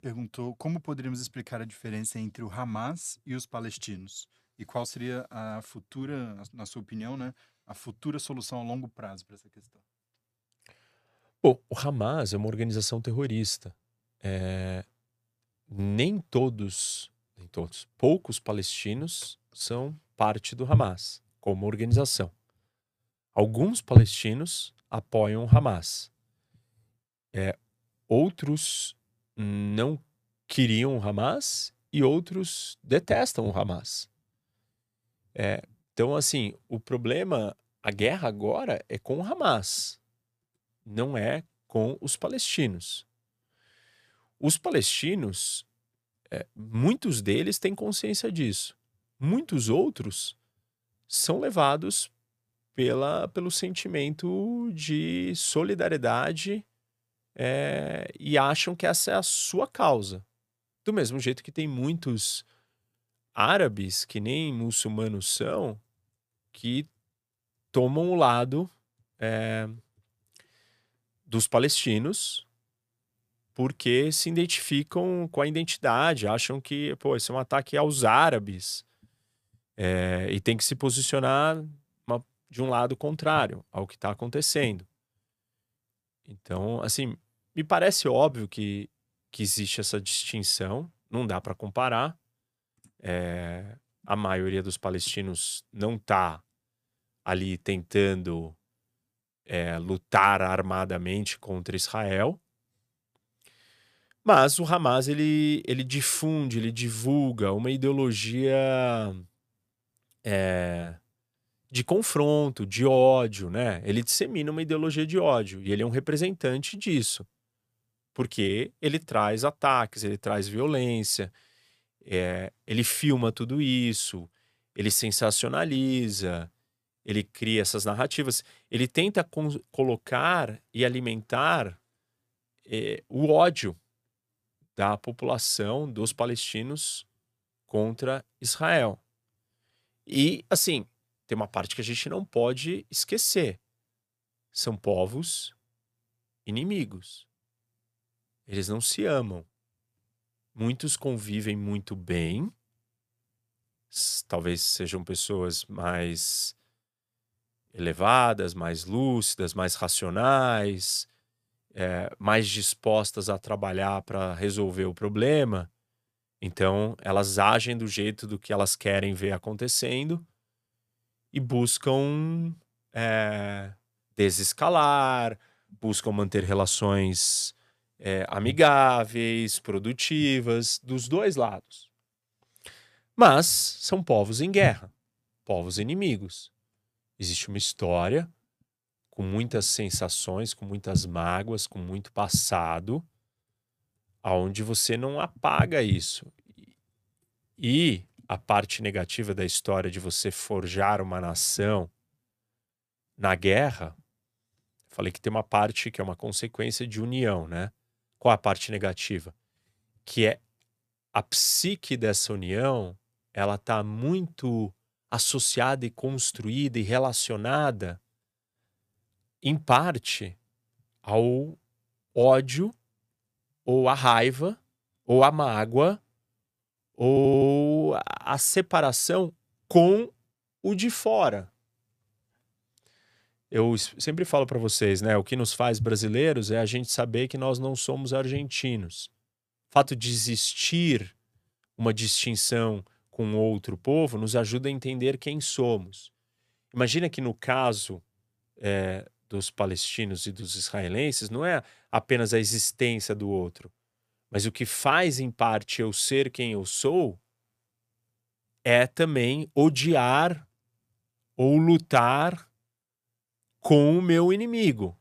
perguntou como poderíamos explicar a diferença entre o Hamas e os palestinos e qual seria a futura na sua opinião né a futura solução a longo prazo para essa questão o, o Hamas é uma organização terrorista é, nem todos nem todos poucos palestinos são parte do Hamas como organização alguns palestinos apoiam o Hamas é Outros não queriam o Hamas e outros detestam o Hamas. É, então, assim, o problema, a guerra agora é com o Hamas, não é com os palestinos. Os palestinos, é, muitos deles têm consciência disso, muitos outros são levados pela, pelo sentimento de solidariedade. É, e acham que essa é a sua causa do mesmo jeito que tem muitos árabes que nem muçulmanos são que tomam o lado é, dos palestinos porque se identificam com a identidade acham que pô esse é um ataque aos árabes é, e tem que se posicionar de um lado contrário ao que está acontecendo então assim me parece óbvio que, que existe essa distinção não dá para comparar é, a maioria dos palestinos não está ali tentando é, lutar armadamente contra Israel mas o Hamas ele, ele difunde ele divulga uma ideologia é, de confronto de ódio né ele dissemina uma ideologia de ódio e ele é um representante disso porque ele traz ataques, ele traz violência, é, ele filma tudo isso, ele sensacionaliza, ele cria essas narrativas, ele tenta con- colocar e alimentar é, o ódio da população dos palestinos contra Israel. E, assim, tem uma parte que a gente não pode esquecer: são povos inimigos. Eles não se amam. Muitos convivem muito bem. Talvez sejam pessoas mais elevadas, mais lúcidas, mais racionais, é, mais dispostas a trabalhar para resolver o problema. Então, elas agem do jeito do que elas querem ver acontecendo e buscam é, desescalar buscam manter relações. É, amigáveis produtivas dos dois lados mas são povos em guerra povos inimigos existe uma história com muitas Sensações com muitas mágoas com muito passado aonde você não apaga isso e a parte negativa da história de você forjar uma nação na guerra falei que tem uma parte que é uma consequência de união né qual a parte negativa? Que é a psique dessa união, ela está muito associada e construída e relacionada em parte ao ódio ou à raiva ou à mágoa ou à separação com o de fora eu sempre falo para vocês, né? O que nos faz brasileiros é a gente saber que nós não somos argentinos. O fato de existir uma distinção com outro povo nos ajuda a entender quem somos. Imagina que no caso é, dos palestinos e dos israelenses não é apenas a existência do outro, mas o que faz em parte eu ser quem eu sou é também odiar ou lutar com o meu inimigo.